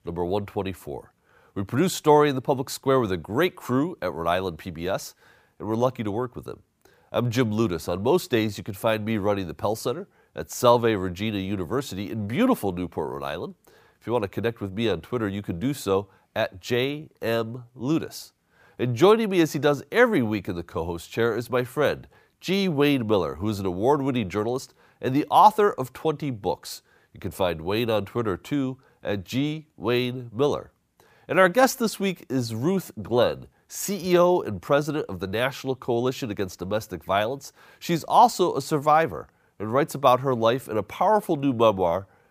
number 124. We produce Story in the Public Square with a great crew at Rhode Island PBS, and we're lucky to work with them. I'm Jim Lutus. On most days, you can find me running the Pell Center at Salve Regina University in beautiful Newport, Rhode Island. If you want to connect with me on Twitter, you can do so at JMLutis. And joining me, as he does every week in the co host chair, is my friend, G. Wayne Miller, who is an award winning journalist and the author of 20 books. You can find Wayne on Twitter too at G. Wayne Miller. And our guest this week is Ruth Glenn. CEO and President of the National Coalition Against Domestic Violence, she's also a survivor and writes about her life in a powerful new memoir,